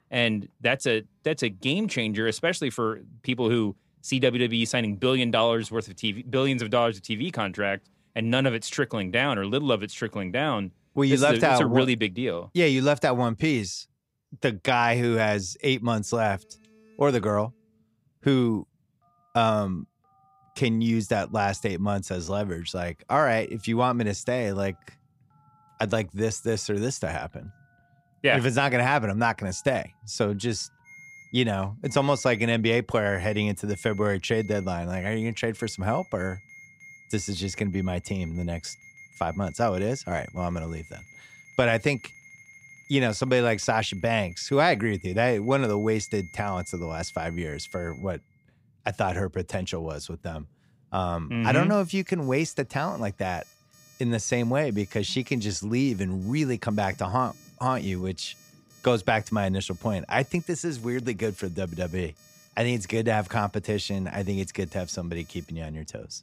And that's a that's a game changer, especially for people who see WWE signing billion dollars worth of TV billions of dollars of TV contract and none of it's trickling down or little of it's trickling down. Well you it's left a, out, it's a really one, big deal. Yeah, you left out one piece. The guy who has eight months left or the girl who um can use that last eight months as leverage. Like, all right, if you want me to stay, like I'd like this, this, or this to happen. Yeah. If it's not going to happen, I'm not going to stay. So just, you know, it's almost like an NBA player heading into the February trade deadline. Like, are you going to trade for some help, or this is just going to be my team in the next five months? Oh, it is. All right. Well, I'm going to leave then. But I think, you know, somebody like Sasha Banks, who I agree with you, they one of the wasted talents of the last five years for what I thought her potential was with them. Um, mm-hmm. I don't know if you can waste a talent like that. In the same way, because she can just leave and really come back to haunt haunt you, which goes back to my initial point. I think this is weirdly good for WWE. I think it's good to have competition. I think it's good to have somebody keeping you on your toes.